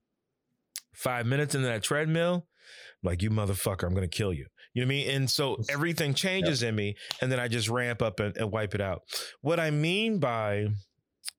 Five minutes into that treadmill, I'm like you motherfucker, I'm gonna kill you. You know what I mean? And so everything changes yep. in me. And then I just ramp up and, and wipe it out. What I mean by